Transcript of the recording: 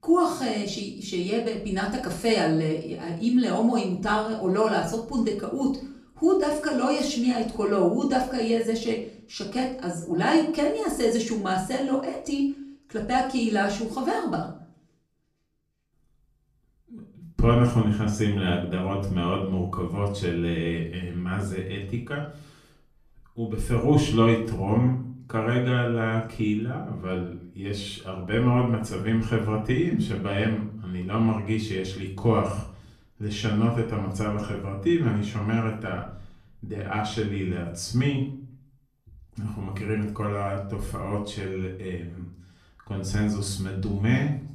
uh, uh, שיהיה בפינת הקפה על uh, האם להומוי מותר או לא לעשות פונדקאות, הוא דווקא לא ישמיע את קולו, הוא דווקא יהיה זה ששקט, אז אולי הוא כן יעשה איזשהו מעשה לא אתי כלפי הקהילה שהוא חבר בה. פה אנחנו נכנסים להגדרות מאוד מורכבות של uh, uh, מה זה אתיקה. הוא בפירוש לא יתרום. כרגע לקהילה, אבל יש הרבה מאוד מצבים חברתיים שבהם אני לא מרגיש שיש לי כוח לשנות את המצב החברתי, ואני שומר את הדעה שלי לעצמי. אנחנו מכירים את כל התופעות של אה, קונסנזוס מדומה,